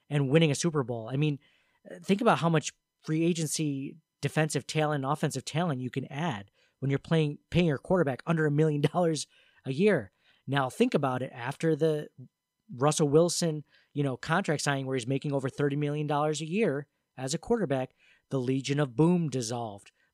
and winning a Super Bowl. I mean, think about how much free agency defensive talent, offensive talent you can add when you're playing, paying your quarterback under a million dollars a year. Now think about it after the Russell Wilson, you know, contract signing where he's making over thirty million dollars a year as a quarterback. The Legion of Boom dissolved.